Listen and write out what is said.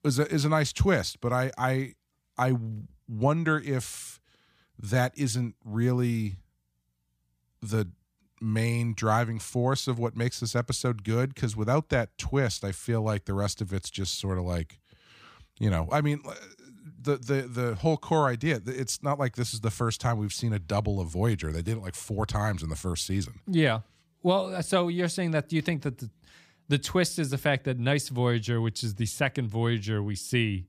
is a, is a nice twist but i i i wonder if that isn't really the main driving force of what makes this episode good because without that twist i feel like the rest of it's just sort of like you know i mean the, the the whole core idea it's not like this is the first time we've seen a double of voyager they did it like four times in the first season yeah well so you're saying that you think that the the twist is the fact that Nice Voyager, which is the second Voyager we see